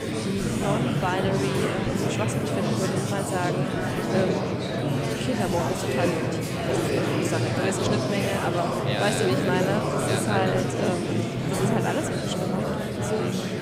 die non-binary ähm, irgendwie schwachsinnig finden, würden niemals sagen, ähm, Kindermord ist total legitim. Also vielleicht gibt es da eine gewisse Menschen. Schnittmenge, aber ja, weißt du, wie ich ja, meine, das, ja, ist ja, halt, ja. das ist halt alles menschgemacht. Und deswegen